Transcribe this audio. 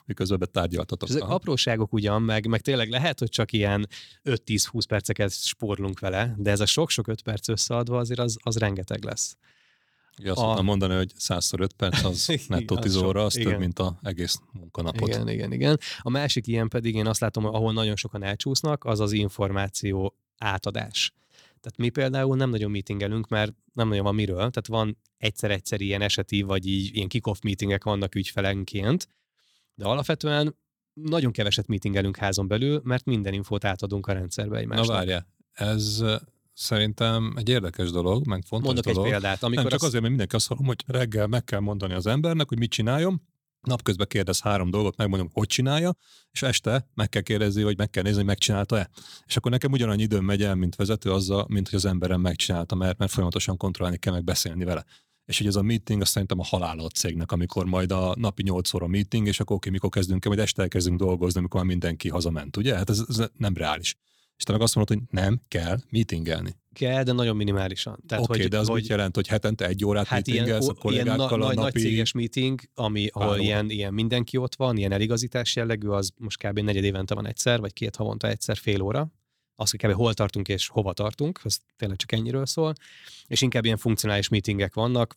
miközben betárgyaltatok. Ezek hat. apróságok ugyan, meg, meg tényleg lehet, hogy csak ilyen 5-10-20 perceket sporlunk vele, de ez a sok-sok 5 perc összeadva azért az, az rengeteg lesz. É, azt a... mondani, hogy 100x5 perc az netto 10 óra, az több, mint a egész munkanapot. Igen, igen, igen. A másik ilyen pedig én azt látom, ahol nagyon sokan elcsúsznak, az az információ átadás. Tehát mi például nem nagyon meetingelünk, mert nem nagyon van miről, tehát van egyszer-egyszer ilyen eseti vagy így ilyen kickoff meetingek mítingek vannak ügyfelenként, de alapvetően nagyon keveset mítingelünk házon belül, mert minden infót átadunk a rendszerbe egymásnak. Na várja. ez szerintem egy érdekes dolog, meg fontos Mondok dolog. Mondok egy példát. Amikor nem az... csak azért, mert mindenki azt hallom, hogy reggel meg kell mondani az embernek, hogy mit csináljon, Napközben kérdez három dolgot, megmondom, hogy ott csinálja, és este meg kell kérdezni, vagy meg kell nézni, hogy megcsinálta-e. És akkor nekem ugyanannyi időn megy el, mint vezető, azzal, mint hogy az emberen megcsinálta, mert, mert folyamatosan kontrollálni kell, meg beszélni vele. És hogy ez a meeting, azt szerintem a a cégnek, amikor majd a napi 8 óra meeting, és akkor oké, mikor kezdünk, majd este elkezdünk dolgozni, amikor már mindenki hazament, ugye? Hát ez, ez nem reális. És te meg azt mondod, hogy nem kell meetingelni kell, de nagyon minimálisan. Oké, okay, de az mit jelent, hogy hetente egy órát hát ilyen, a kollégákkal na, na, Nagy, nagy céges meeting, ami, ahol válog. ilyen, ilyen mindenki ott van, ilyen eligazítás jellegű, az most kb. negyed évente van egyszer, vagy két havonta egyszer, fél óra. Azt, hogy kb. hol tartunk és hova tartunk, ez tényleg csak ennyiről szól. És inkább ilyen funkcionális meetingek vannak,